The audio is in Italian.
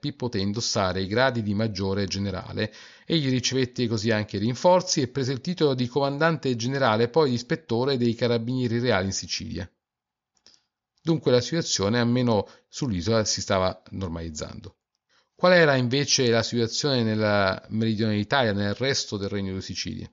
poté indossare i gradi di Maggiore Generale e gli ricevette così anche i rinforzi e prese il titolo di Comandante Generale poi Ispettore dei Carabinieri Reali in Sicilia. Dunque la situazione, almeno sull'isola, si stava normalizzando. Qual era invece la situazione nella Meridione d'Italia nel resto del Regno di Sicilia?